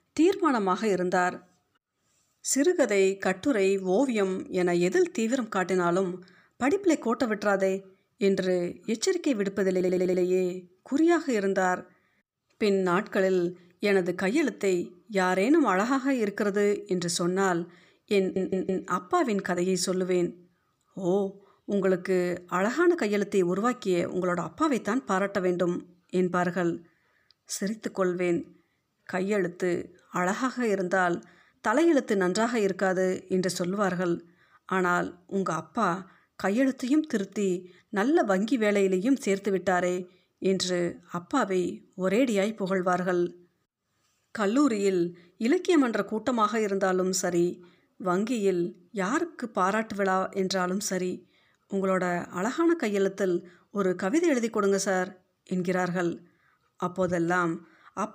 தீர்மானமாக இருந்தார் சிறுகதை கட்டுரை ஓவியம் என எதில் தீவிரம் காட்டினாலும் கோட்ட கோட்டவிட்றாதே என்று எச்சரிக்கை விடுப்பதிலேயே குறியாக இருந்தார் பின் நாட்களில் எனது கையெழுத்தை யாரேனும் அழகாக இருக்கிறது என்று சொன்னால் என் அப்பாவின் கதையை சொல்லுவேன் ஓ உங்களுக்கு அழகான கையெழுத்தை உருவாக்கிய உங்களோட தான் பாராட்ட வேண்டும் என்பார்கள் சிரித்து கொள்வேன் கையெழுத்து அழகாக இருந்தால் தலையெழுத்து நன்றாக இருக்காது என்று சொல்வார்கள் ஆனால் உங்க அப்பா கையெழுத்தையும் திருத்தி நல்ல வங்கி வேலையிலேயும் சேர்த்து விட்டாரே என்று அப்பாவை ஒரேடியாய் புகழ்வார்கள் கல்லூரியில் இலக்கிய மன்ற கூட்டமாக இருந்தாலும் சரி வங்கியில் யாருக்கு பாராட்டு விழா என்றாலும் சரி உங்களோட அழகான கையெழுத்தில் ஒரு கவிதை எழுதி கொடுங்க சார் என்கிறார்கள் அப்போதெல்லாம்